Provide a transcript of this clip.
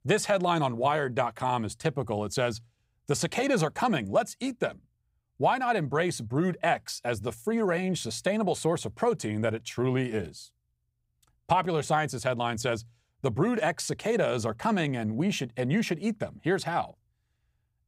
this headline on wired.com is typical it says the cicadas are coming. Let's eat them. Why not embrace Brood X as the free-range, sustainable source of protein that it truly is? Popular Science's headline says the Brood X cicadas are coming, and we should and you should eat them. Here's how.